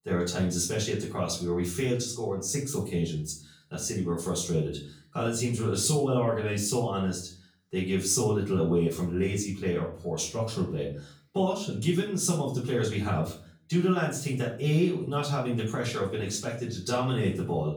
there are times, especially at the cross where we failed to score on six occasions. That city were frustrated. Collins seems so well organized, so honest, they give so little away from lazy play or poor structural play. But given some of the players we have, do the lads think that A, not having the pressure of being expected to dominate the ball